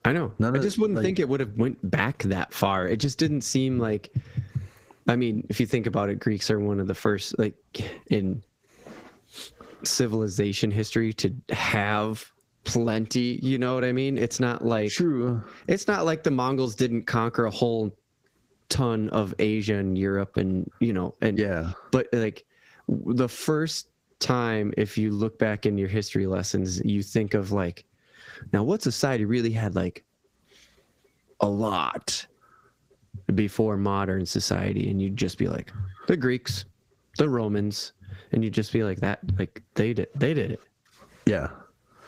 i know None i just of, wouldn't like, think it would have went back that far it just didn't seem like I mean, if you think about it, Greeks are one of the first like in civilization history to have plenty, you know what I mean? It's not like True. It's not like the Mongols didn't conquer a whole ton of Asia and Europe and, you know, and Yeah. but like the first time if you look back in your history lessons, you think of like now what society really had like a lot before modern society and you'd just be like the greeks the romans and you'd just be like that like they did they did it yeah